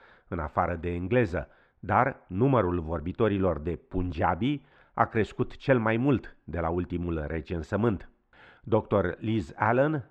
în afară de engleză, dar numărul vorbitorilor de Punjabi... A crescut cel mai mult de la ultimul recensământ. Dr. Liz Allen,